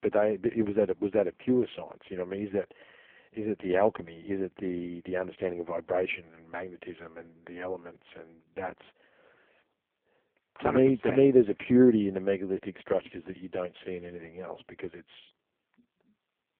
but they it was that was that a pure science you know what i mean is that is it the alchemy is it the the understanding of vibration and magnetism and the elements and that's to 100%. me to me there's a purity in the megalithic structures that you don't see in anything else because it's